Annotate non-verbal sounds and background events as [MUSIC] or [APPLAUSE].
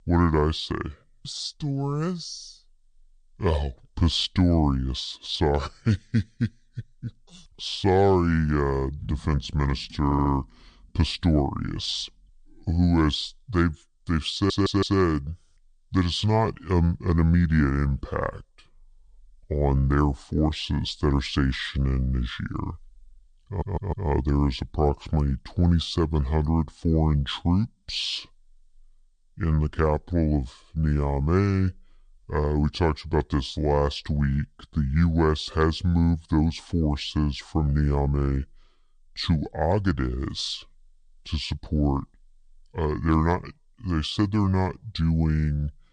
What did I say? Pistorius. Oh, Pistorius. Sorry, [LAUGHS] sorry, uh, Defense Minister Pistorius, who has they've they've said. That it's not um, an immediate impact on their forces that are stationed in Niger. Uh, there is approximately 2,700 foreign troops in the capital of Niamey. Uh, we talked about this last week. The U.S. has moved those forces from Niamey to Agadez to support. Uh, they're not, they said they're not doing